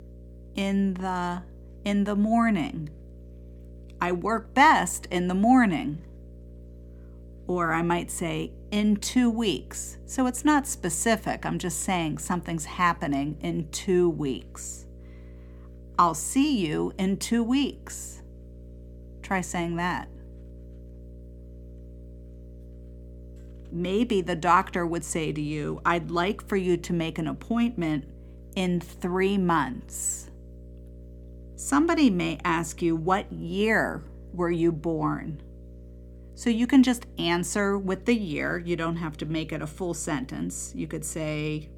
in the in the morning i work best in the morning or i might say in two weeks. So it's not specific. I'm just saying something's happening in two weeks. I'll see you in two weeks. Try saying that. Maybe the doctor would say to you, I'd like for you to make an appointment in three months. Somebody may ask you, What year were you born? So, you can just answer with the year. You don't have to make it a full sentence. You could say